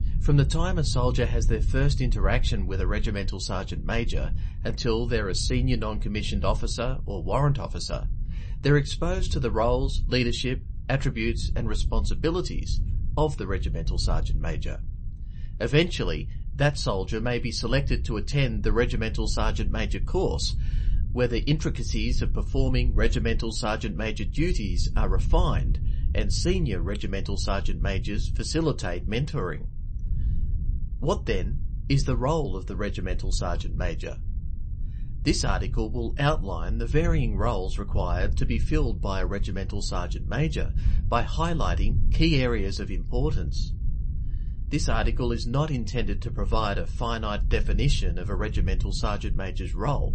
From the time a soldier has their first interaction with a regimental sergeant major until they're a senior non commissioned officer or warrant officer, they're exposed to the roles, leadership, attributes, and responsibilities of the regimental sergeant major. Eventually, that soldier may be selected to attend the regimental sergeant major course, where the intricacies of performing regimental sergeant major duties are refined and senior regimental sergeant majors facilitate mentoring. What then is the role of the Regimental Sergeant Major? This article will outline the varying roles required to be filled by a Regimental Sergeant Major by highlighting key areas of importance. This article is not intended to provide a finite definition of a Regimental Sergeant Major's role.